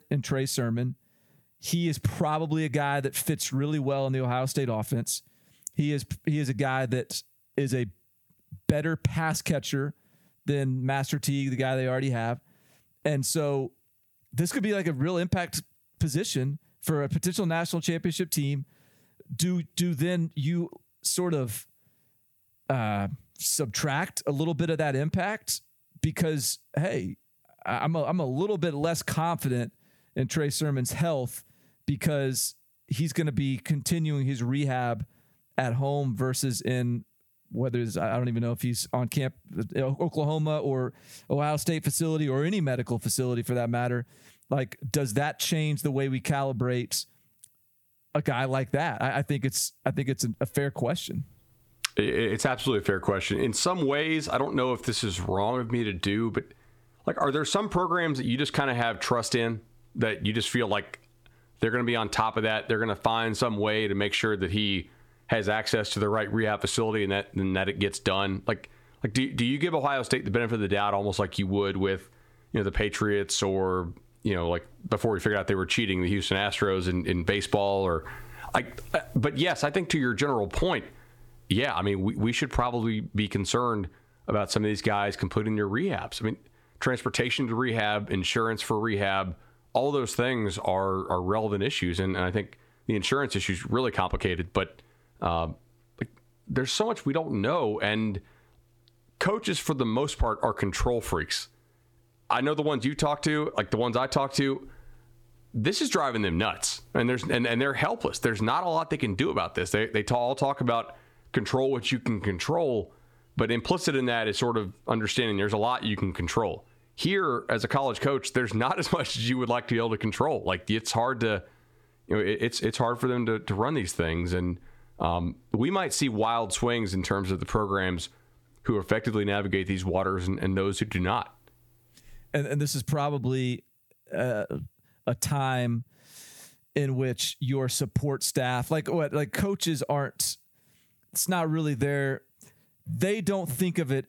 in Trey Sermon. He is probably a guy that fits really well in the Ohio State offense. He is he is a guy that is a Better pass catcher than Master Teague, the guy they already have, and so this could be like a real impact position for a potential national championship team. Do do then you sort of uh subtract a little bit of that impact because hey, I'm a, I'm a little bit less confident in Trey Sermon's health because he's going to be continuing his rehab at home versus in. Whether it's I don't even know if he's on camp you know, Oklahoma or Ohio State facility or any medical facility for that matter. Like, does that change the way we calibrate a guy like that? I, I think it's I think it's a, a fair question. It's absolutely a fair question. In some ways, I don't know if this is wrong of me to do, but like, are there some programs that you just kind of have trust in that you just feel like they're going to be on top of that? They're going to find some way to make sure that he. Has access to the right rehab facility, and that and that it gets done. Like, like, do, do you give Ohio State the benefit of the doubt, almost like you would with, you know, the Patriots, or you know, like before we figured out they were cheating the Houston Astros in, in baseball, or, like, but yes, I think to your general point, yeah, I mean, we, we should probably be concerned about some of these guys completing their rehabs. I mean, transportation to rehab, insurance for rehab, all those things are are relevant issues, and, and I think the insurance issue is really complicated, but. Uh, like, there's so much we don't know and coaches for the most part are control freaks. I know the ones you talk to like the ones I talk to this is driving them nuts and there's and, and they're helpless. there's not a lot they can do about this they they t- all talk about control what you can control but implicit in that is sort of understanding there's a lot you can control here as a college coach, there's not as much as you would like to be able to control like it's hard to you know it, it's it's hard for them to, to run these things and um, we might see wild swings in terms of the programs, who effectively navigate these waters and, and those who do not. And, and this is probably uh, a time in which your support staff, like what, like coaches, aren't. It's not really there. They don't think of it